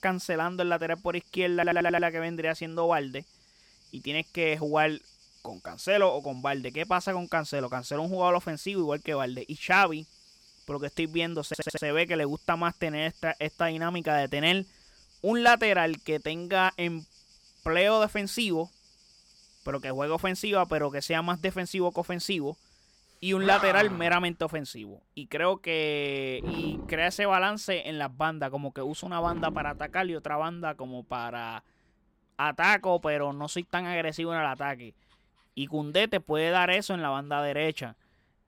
cancelando el lateral por izquierda que vendría siendo balde y tienes que jugar con cancelo o con balde qué pasa con cancelo cancelo un jugador ofensivo igual que balde y xavi pero que estoy viendo, se ve que le gusta más tener esta, esta, dinámica de tener un lateral que tenga empleo defensivo, pero que juegue ofensiva, pero que sea más defensivo que ofensivo, y un lateral meramente ofensivo. Y creo que, y crea ese balance en las bandas, como que usa una banda para atacar y otra banda como para ataco, pero no soy tan agresivo en el ataque. Y Cundete puede dar eso en la banda derecha.